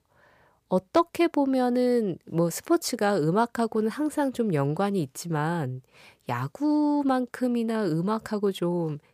어떻게 보면은 뭐 스포츠가 음악하고는 항상 좀 연관이 있지만, 야구만큼이나 음악하고 좀